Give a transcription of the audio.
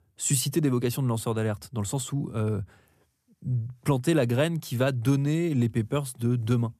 susciter des vocations de lanceurs d'alerte, dans le sens où euh, planter la graine qui va donner les papers de demain.